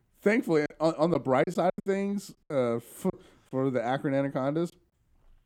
thankfully, on, on the bright side of things, uh, for, for the Akron Anacondas,